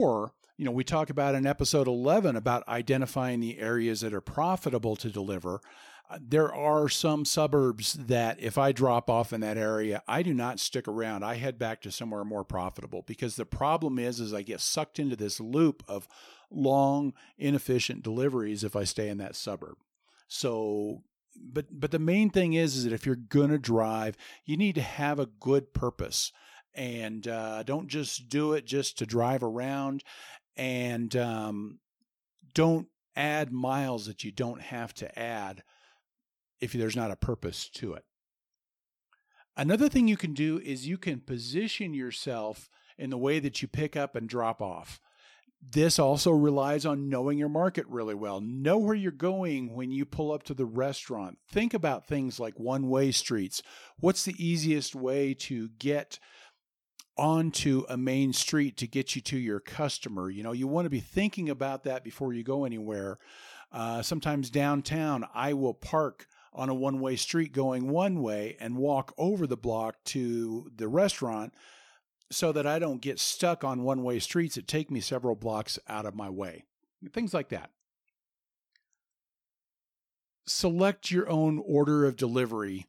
you know we talk about in episode eleven about identifying the areas that are profitable to deliver. There are some suburbs that, if I drop off in that area, I do not stick around. I head back to somewhere more profitable because the problem is, is I get sucked into this loop of long, inefficient deliveries if I stay in that suburb. So, but but the main thing is, is that if you're gonna drive, you need to have a good purpose and uh, don't just do it just to drive around and um, don't add miles that you don't have to add. If there's not a purpose to it, another thing you can do is you can position yourself in the way that you pick up and drop off. This also relies on knowing your market really well. Know where you're going when you pull up to the restaurant. Think about things like one way streets. What's the easiest way to get onto a main street to get you to your customer? You know, you wanna be thinking about that before you go anywhere. Uh, Sometimes downtown, I will park on a one-way street going one way and walk over the block to the restaurant so that i don't get stuck on one-way streets that take me several blocks out of my way. things like that. select your own order of delivery